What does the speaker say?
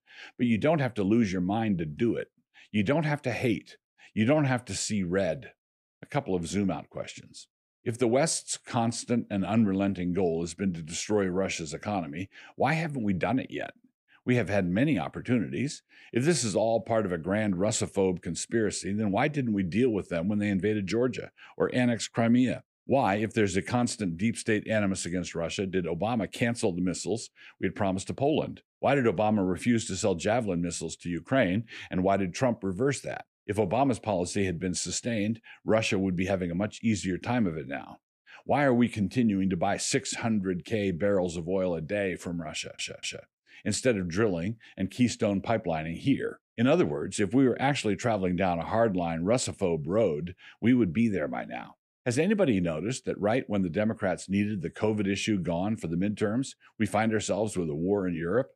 But you don't have to lose your mind to do it. You don't have to hate. You don't have to see red. A couple of zoom out questions. If the West's constant and unrelenting goal has been to destroy Russia's economy, why haven't we done it yet? We have had many opportunities. If this is all part of a grand Russophobe conspiracy, then why didn't we deal with them when they invaded Georgia or annexed Crimea? Why, if there's a constant deep state animus against Russia, did Obama cancel the missiles we had promised to Poland? Why did Obama refuse to sell Javelin missiles to Ukraine? And why did Trump reverse that? If Obama's policy had been sustained, Russia would be having a much easier time of it now. Why are we continuing to buy 600K barrels of oil a day from Russia instead of drilling and Keystone pipelining here? In other words, if we were actually traveling down a hardline Russophobe road, we would be there by now. Has anybody noticed that right when the Democrats needed the COVID issue gone for the midterms, we find ourselves with a war in Europe?